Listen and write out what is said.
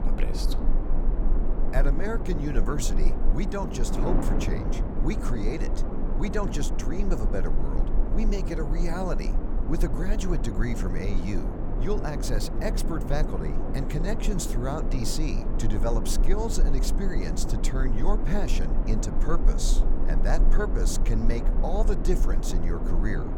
A presto. At American University we don't just hope for change, we create it. We don't just dream of a better world, we make it a reality. With a graduate degree from AU, you'll access expert faculty and connections throughout DC to develop skills and experience to turn your passion into purpose. And that purpose can make all the difference in your career.